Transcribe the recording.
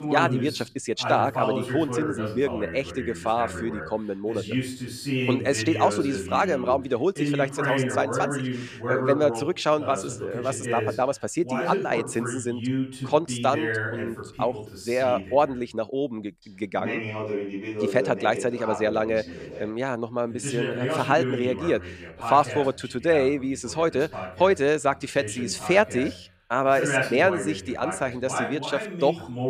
ja, die Wirtschaft ist jetzt stark, aber die hohen Zinsen birgen eine echte Gefahr für die kommenden Monate. Und es steht auch so diese Frage im Raum, wiederholt sich vielleicht 2022. Wenn wir zurückschauen, was ist, was ist da, damals passiert? Die Anleihezinsen sind konstant und auch sehr ordentlich nach oben ge- gegangen. Die FED hat gleichzeitig aber sehr lange, ähm, ja, nochmal ein bisschen verhalten reagiert. Fast forward to today, wie ist es heute? Heute sagt die FED, sie ist fertig, aber es mehren sich die Anzeichen, dass die Wirtschaft doch